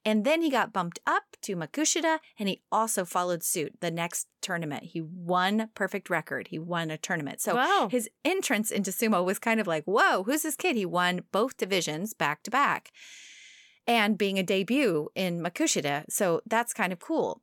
And then he got bumped up to Makushita, and he also followed suit the next tournament. He won perfect record. He won a tournament. So, whoa. his entrance into sumo was kind of like, whoa, who's this kid? He won both divisions back to back. And being a debut in Makushita. So that's kind of cool.